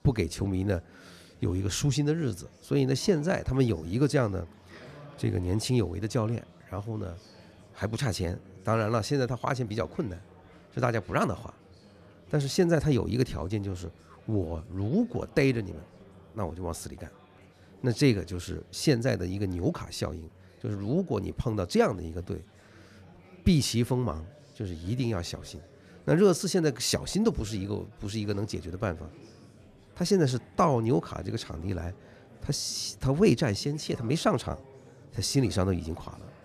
不给球迷呢有一个舒心的日子。所以呢，现在他们有一个这样的这个年轻有为的教练，然后呢还不差钱。当然了，现在他花钱比较困难，是大家不让他花。但是现在他有一个条件，就是我如果逮着你们，那我就往死里干。那这个就是现在的一个牛卡效应，就是如果你碰到这样的一个队，避其锋芒，就是一定要小心。那热刺现在小心都不是一个，不是一个能解决的办法。他现在是到纽卡这个场地来，他他未战先怯，他没上场，他心理上都已经垮